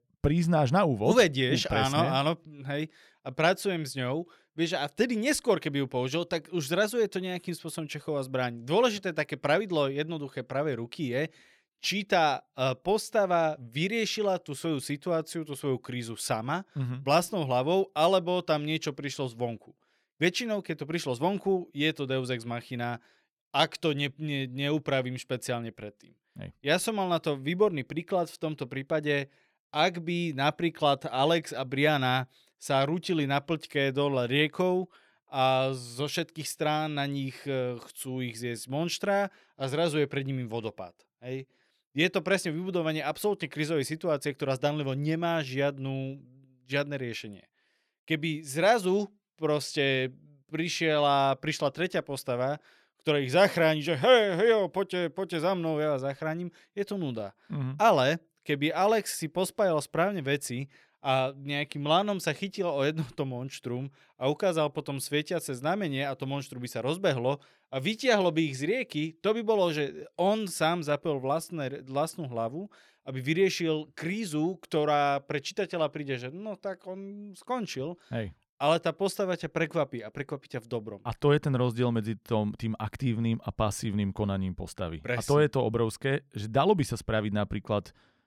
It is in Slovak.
priznáš na úvod... Uvedieš, úpresne, áno, áno, hej. A pracujem s ňou. Vieš, a vtedy neskôr, keby ju použil, tak už zrazu je to nejakým spôsobom čechová zbraň. Dôležité také pravidlo, jednoduché pravé ruky je, či tá postava vyriešila tú svoju situáciu, tú svoju krízu sama, mm-hmm. vlastnou hlavou, alebo tam niečo prišlo zvonku. Väčšinou, keď to prišlo zvonku, je to Deus ex machina, ak to neupravím ne, ne špeciálne predtým. Ej. Ja som mal na to výborný príklad v tomto prípade, ak by napríklad Alex a Briana sa rútili na plťke dole riekou a zo všetkých strán na nich chcú ich zjesť monštra a zrazu je pred nimi vodopád. Hej. Je to presne vybudovanie absolútne krizovej situácie, ktorá zdanlivo nemá žiadnu, žiadne riešenie. Keby zrazu proste prišiela, prišla tretia postava, ktorá ich zachráni, že hej, hej, poďte, poďte za mnou, ja vás zachránim, je to nuda. Mhm. Ale keby Alex si pospájal správne veci, a nejakým lánom sa chytil o jedno to monštrum a ukázal potom svietiace znamenie a to monštru by sa rozbehlo a vytiahlo by ich z rieky, to by bolo, že on sám vlastné, vlastnú hlavu, aby vyriešil krízu, ktorá pre čitateľa príde, že no tak on skončil, Hej. ale tá postava ťa prekvapí a prekvapí ťa v dobrom. A to je ten rozdiel medzi tom, tým aktívnym a pasívnym konaním postavy. Presť. A to je to obrovské, že dalo by sa spraviť napríklad,